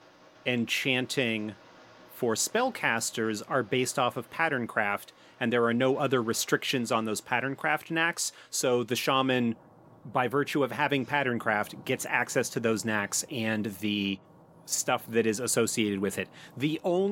enchanting for spellcasters are based off of patterncraft, and there are no other restrictions on those patterncraft knacks. So the shaman, by virtue of having patterncraft, gets access to those knacks and the stuff that is associated with it. The